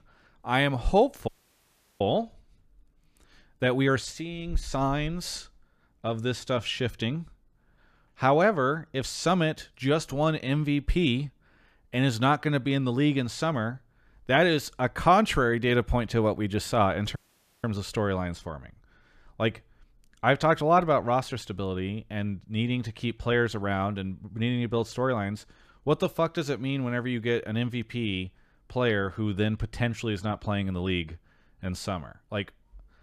i am hopeful that we are seeing signs of this stuff shifting however if summit just won mvp and is not going to be in the league in summer that is a contrary data point to what we just saw in terms of storylines forming like I've talked a lot about roster stability and needing to keep players around and needing to build storylines. What the fuck does it mean whenever you get an MVP player who then potentially is not playing in the league in summer? Like